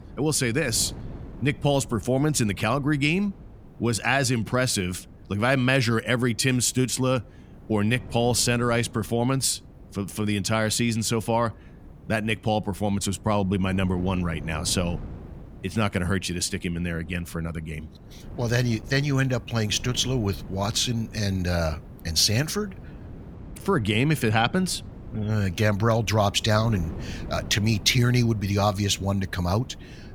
I will say this: Nick Paul's performance in the Calgary game was as impressive. Like if I measure every Tim Stutzla or Nick Paul center ice performance for, for the entire season so far, that Nick Paul performance was probably my number one right now. So it's not going to hurt you to stick him in there again for another game. Well, then you then you end up playing Stutzla with Watson and uh and Sanford for a game if it happens uh, gambrell drops down and uh, to me tierney would be the obvious one to come out